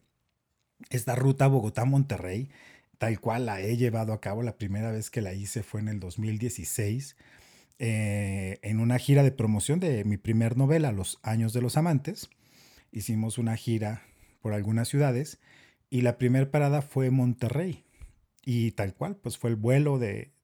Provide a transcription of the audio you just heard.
esta ruta Bogotá-Monterrey, tal cual la he llevado a cabo. La primera vez que la hice fue en el 2016, eh, en una gira de promoción de mi primer novela, Los Años de los Amantes. Hicimos una gira por algunas ciudades y la primera parada fue Monterrey. Y tal cual, pues, fue el vuelo de